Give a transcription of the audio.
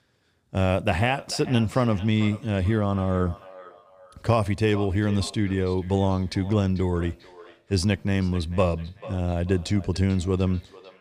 Uh, the hat sitting in front of me uh, here on our coffee table here in the studio belonged to Glenn Doherty. His nickname was Bub. Uh, I did two platoons with him,